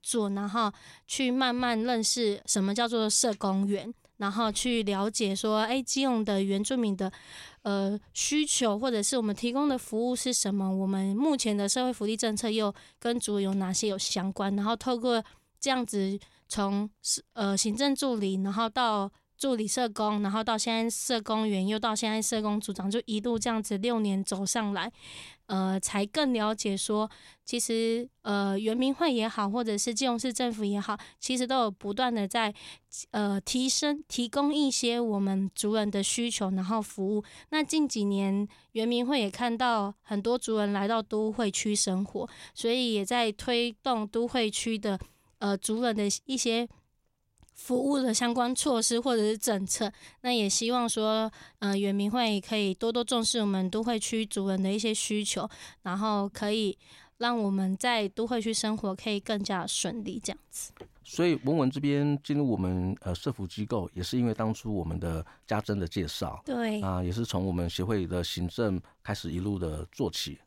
做，然后去慢慢认识什么叫做社工员。然后去了解说，哎，基用的原住民的，呃，需求或者是我们提供的服务是什么？我们目前的社会福利政策又跟主有哪些有相关？然后透过这样子从，从呃行政助理，然后到。助理社工，然后到现在社工员，又到现在社工组长，就一路这样子六年走上来，呃，才更了解说，其实呃，元明会也好，或者是金融市政府也好，其实都有不断的在呃提升，提供一些我们族人的需求，然后服务。那近几年，元明会也看到很多族人来到都会区生活，所以也在推动都会区的呃族人的一些。服务的相关措施或者是政策，那也希望说，呃，园民会可以多多重视我们都会区族人的一些需求，然后可以让我们在都会区生活可以更加顺利这样子。所以文文这边进入我们呃社服机构，也是因为当初我们的家珍的介绍，对啊、呃，也是从我们协会的行政开始一路的做起，对